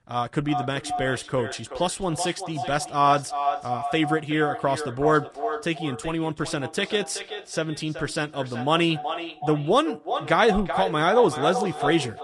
Uh, could be the Max Bears coach. He's plus 160, best odds uh, favorite here across the board, taking in 21% of tickets, 17% of the money. The one guy who caught my eye, though, is Leslie Frazier.